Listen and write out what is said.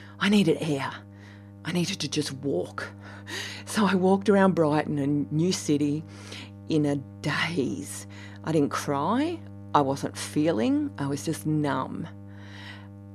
I needed air. I needed to just walk. So I walked around Brighton and New City in a daze. I didn't cry, I wasn't feeling, I was just numb.